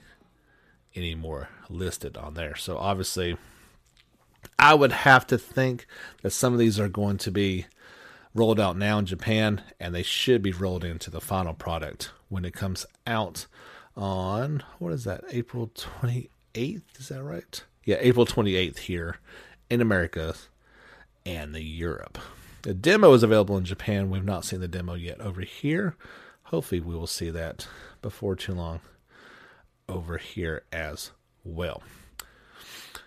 any more listed on there. So, obviously, I would have to think that some of these are going to be rolled out now in Japan and they should be rolled into the final product when it comes out on what is that april twenty eighth is that right yeah april twenty eighth here in America and the europe the demo is available in Japan we've not seen the demo yet over here hopefully we will see that before too long over here as well